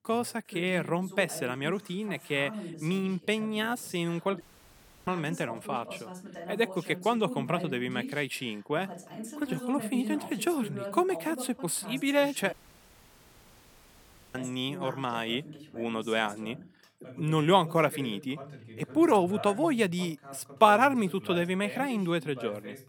che rompesse la mia routine e che mi impegnasse in qualcosa normalmente non faccio. Ed ecco che quando ho comprato dei Macrate 5... Quel gioco l'ho finito in tre giorni! Come cazzo è possibile? Cioè, anni, ormai, uno o due anni, non li ho ancora finiti, eppure ho avuto voglia di spararmi tutto Devi May Cry in due o tre giorni.